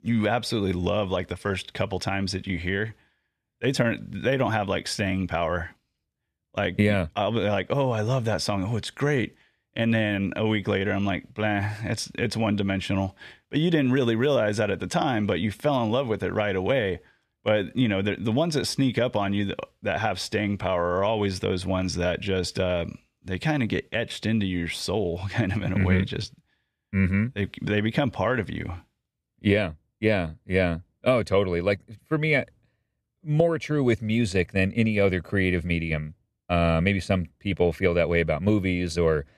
you absolutely love like the first couple times that you hear they turn they don't have like staying power like yeah. i'll be like oh i love that song oh it's great and then a week later i'm like blah it's it's one dimensional but you didn't really realize that at the time but you fell in love with it right away but you know the, the ones that sneak up on you that, that have staying power are always those ones that just uh they kind of get etched into your soul kind of in a mm-hmm. way just mhm they, they become part of you yeah yeah yeah oh totally like for me I, more true with music than any other creative medium uh maybe some people feel that way about movies or